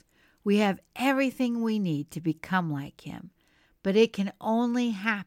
we have everything we need to become like Him, but it can only